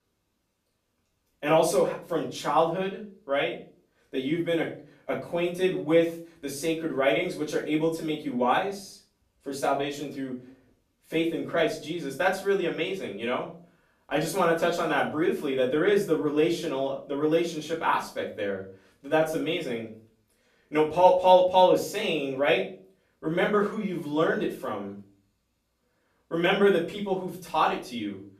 and also from childhood right that you've been a- acquainted with the sacred writings which are able to make you wise for salvation through faith in Christ Jesus that's really amazing you know i just want to touch on that briefly that there is the relational the relationship aspect there that's amazing you know paul paul, paul is saying right remember who you've learned it from remember the people who've taught it to you